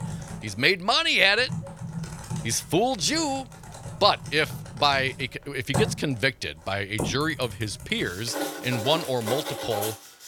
He's made money at it. He's fooled you. But if by a, if he gets convicted by a jury of his peers in one or multiple